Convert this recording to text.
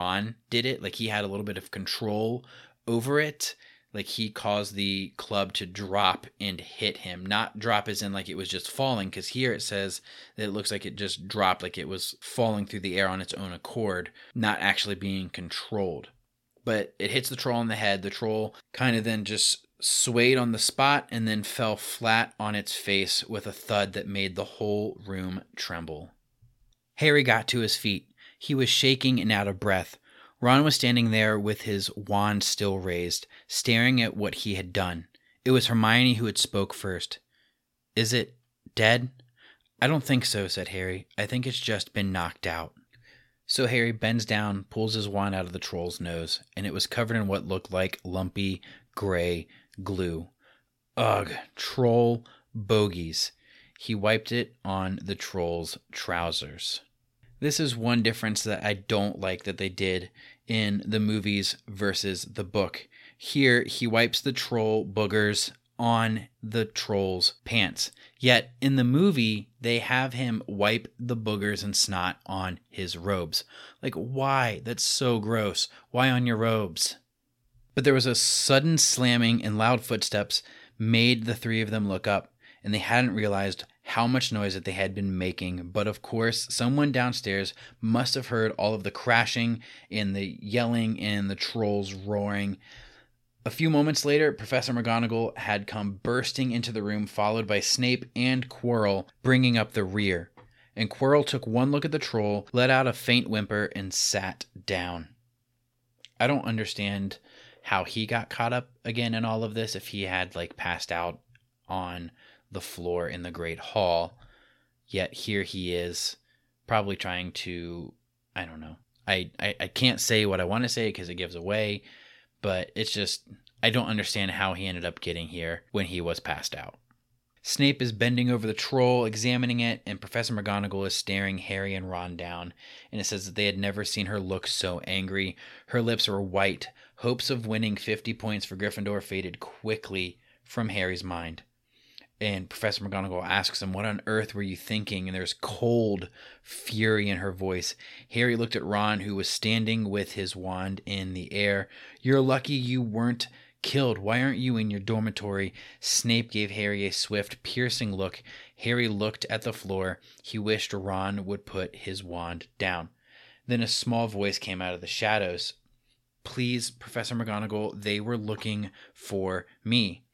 did it, like he had a little bit of control over it. Like he caused the club to drop and hit him. Not drop as in like it was just falling, because here it says that it looks like it just dropped like it was falling through the air on its own accord, not actually being controlled. But it hits the troll on the head. The troll kind of then just swayed on the spot and then fell flat on its face with a thud that made the whole room tremble. Harry got to his feet. He was shaking and out of breath. Ron was standing there with his wand still raised staring at what he had done it was hermione who had spoke first is it dead i don't think so said harry i think it's just been knocked out so harry bends down pulls his wand out of the troll's nose and it was covered in what looked like lumpy gray glue ugh troll bogies he wiped it on the troll's trousers this is one difference that i don't like that they did in the movies versus the book here he wipes the troll boogers on the trolls pants yet in the movie they have him wipe the boogers and snot on his robes like why that's so gross why on your robes but there was a sudden slamming and loud footsteps made the three of them look up and they hadn't realized how much noise that they had been making but of course someone downstairs must have heard all of the crashing and the yelling and the trolls roaring a few moments later, Professor McGonagall had come bursting into the room, followed by Snape and Quirrell bringing up the rear. And Quirrell took one look at the troll, let out a faint whimper, and sat down. I don't understand how he got caught up again in all of this if he had like passed out on the floor in the Great Hall. Yet here he is, probably trying to—I don't know. I—I I, I can't say what I want to say because it gives away. But it's just, I don't understand how he ended up getting here when he was passed out. Snape is bending over the troll, examining it, and Professor McGonagall is staring Harry and Ron down. And it says that they had never seen her look so angry. Her lips were white. Hopes of winning 50 points for Gryffindor faded quickly from Harry's mind. And Professor McGonagall asks him, what on earth were you thinking? And there's cold fury in her voice. Harry looked at Ron, who was standing with his wand in the air. You're lucky you weren't killed. Why aren't you in your dormitory? Snape gave Harry a swift, piercing look. Harry looked at the floor. He wished Ron would put his wand down. Then a small voice came out of the shadows. Please, Professor McGonagall, they were looking for me.